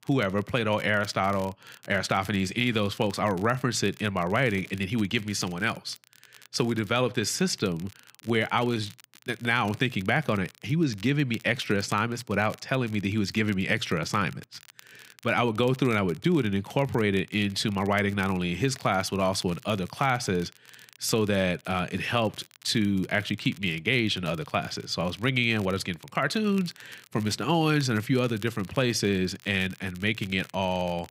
whoever, Plato, Aristotle, Aristophanes, any of those folks. I would reference it in my writing and then he would give me someone else. So we developed this system where I was now i'm thinking back on it he was giving me extra assignments without telling me that he was giving me extra assignments but i would go through and i would do it and incorporate it into my writing not only in his class but also in other classes so that uh, it helped to actually keep me engaged in other classes so i was bringing in what i was getting from cartoons from mr owens and a few other different places and and making it all